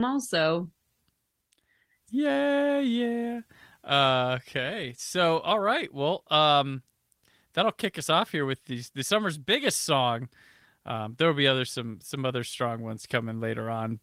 also. Yeah, yeah. Uh, okay. So, all right. Well, um that'll kick us off here with the, the summer's biggest song um, there'll be other some some other strong ones coming later on